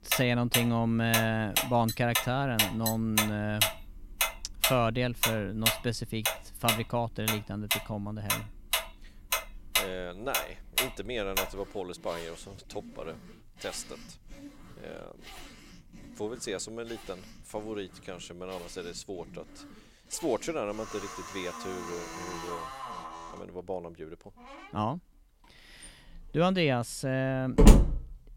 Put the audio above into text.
säga någonting om eh, barnkaraktären? Någon eh, fördel för något specifikt fabrikat eller liknande till kommande helg? Eh, nej, inte mer än att det var Pauli Spire som toppade testet. Eh, får väl se som en liten favorit kanske, men annars är det svårt att svårt sådär när man inte riktigt vet hur hur ja, men, vad banan bjuder på. Ja. Du Andreas,